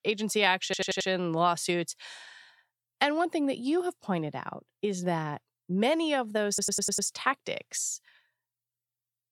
Agency action, lawsuits. And one thing that you have pointed out is that Many of those tactics